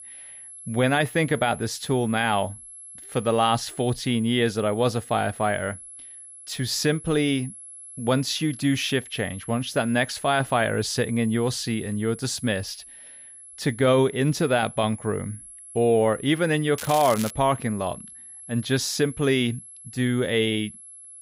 when i think about this tool now for the last 14 years that i was a firefighter to simply once you do shift change once that next firefighter is sitting in your seat and you're dismissed to go into that bunk room or even in your car in the parking lot and just simply do a